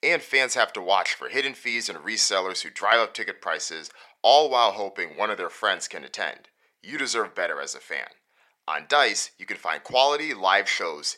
and fans have to watch for hidden fees and resellers who drive up ticket prices all while hoping one of their friends can attend you deserve better as a fan on dice you can find quality live shows